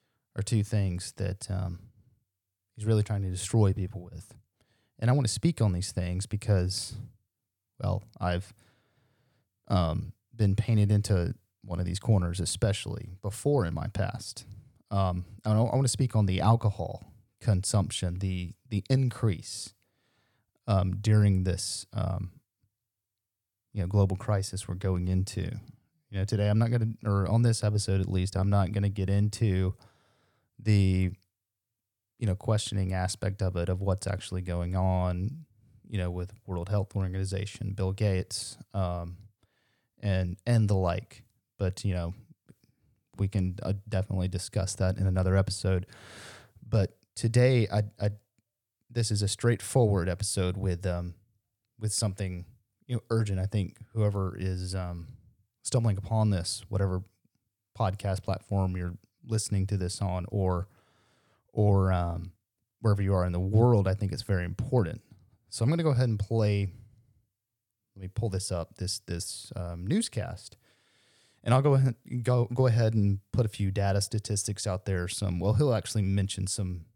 are two things that um, he's really trying to destroy people with. And I want to speak on these things because, well, I've. Um, been painted into one of these corners, especially before in my past. Um, I, don't, I want to speak on the alcohol consumption, the, the increase, um, during this, um, you know, global crisis we're going into, you know, today I'm not going to, or on this episode at least, I'm not going to get into the, you know, questioning aspect of it, of what's actually going on, you know, with World Health Organization, Bill Gates, um. And, and the like but you know we can uh, definitely discuss that in another episode but today I, I this is a straightforward episode with um with something you know urgent i think whoever is um stumbling upon this whatever podcast platform you're listening to this on or or um wherever you are in the world i think it's very important so i'm going to go ahead and play let me pull this up, this this um, newscast, and I'll go ahead go go ahead and put a few data statistics out there. Some well, he'll actually mention some